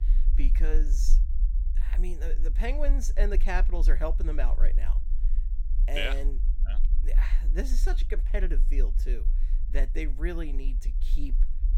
Because I mean, the, the Penguins and the Capitals are helping them out right now, and. Yeah. Yeah. This is such a competitive field too that they really need to keep